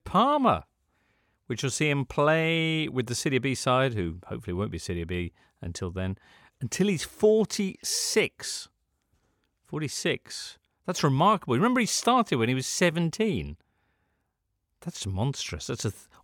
Palmer, which will see him play with the City of B side, who hopefully won't be City of B until then, until he's 46. 46. That's remarkable. Remember, he started when he was 17? That's monstrous. That's a th-